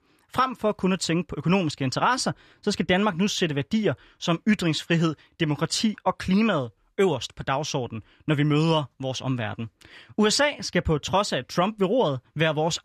Frem for kun at kunne tænke på økonomiske interesser, så skal Danmark nu sætte værdier som ytringsfrihed, demokrati og klimaet øverst på dagsordenen, når vi møder vores omverden. USA skal på trods af Trump ved roret være vores